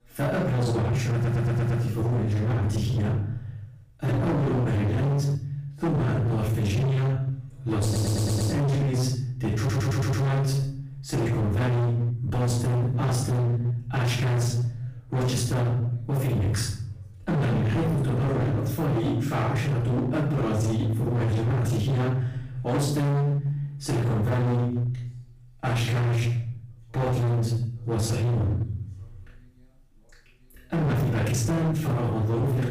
فأبرز عشرة فروع الجماعة هي الأول ماريلاند ثم نور لوس أنجليز ديترويت سيليكون فالي بوستن أستن أشكاس روتشستر وفينيكس أما من حيث تبرع الأطفال فعشرة أبرز فروع الجماعة هي اوستن، سيليكون فالي، اشكاش، بورتلاند وصهيون. اما في باكستان فرغم الظروف